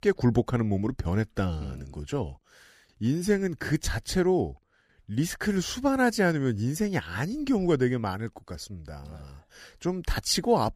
굴복하는 몸으로 변했다는 음. 거죠. 인생은 그 자체로 리스크를 수반하지 않으면 인생이 아닌 경우가 되게 많을 것 같습니다. 음. 좀 다치고